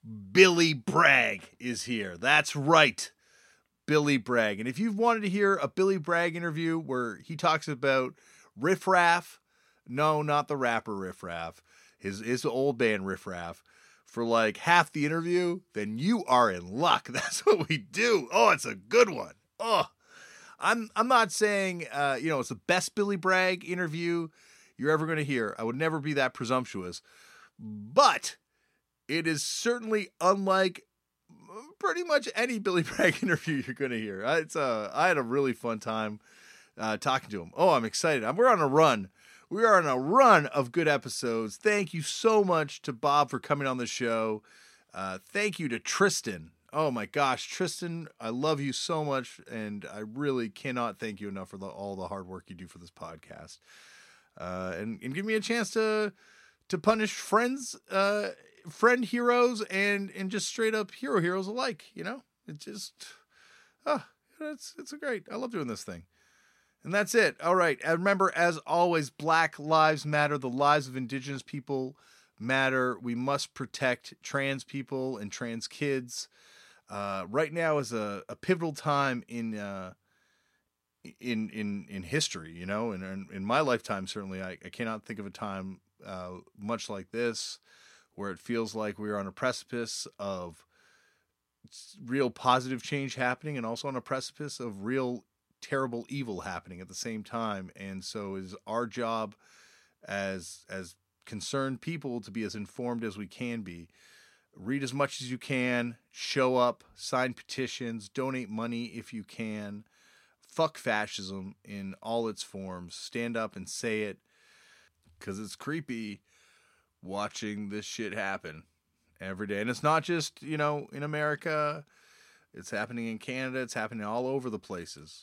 Billy Bragg is here. That's right. Billy Bragg. And if you've wanted to hear a Billy Bragg interview where he talks about Riffraff. No, not the rapper Riffraff. His his old band Riffraff. For like half the interview, then you are in luck. That's what we do. Oh, it's a good one. Oh, I'm I'm not saying uh, you know it's the best Billy Bragg interview you're ever going to hear. I would never be that presumptuous, but it is certainly unlike pretty much any Billy Bragg interview you're going to hear. It's a, I had a really fun time uh, talking to him. Oh, I'm excited. We're on a run we are on a run of good episodes thank you so much to bob for coming on the show uh, thank you to tristan oh my gosh tristan i love you so much and i really cannot thank you enough for the, all the hard work you do for this podcast uh, and, and give me a chance to to punish friends uh, friend heroes and and just straight up hero heroes alike you know it's just oh it's it's a great i love doing this thing and that's it. All right. I remember, as always, Black Lives Matter. The lives of Indigenous people matter. We must protect trans people and trans kids. Uh, right now is a, a pivotal time in uh, in in in history. You know, and in, in, in my lifetime, certainly, I, I cannot think of a time uh, much like this, where it feels like we are on a precipice of real positive change happening, and also on a precipice of real terrible evil happening at the same time and so is our job as as concerned people to be as informed as we can be read as much as you can show up sign petitions donate money if you can fuck fascism in all its forms stand up and say it cuz it's creepy watching this shit happen every day and it's not just you know in America it's happening in Canada. It's happening all over the places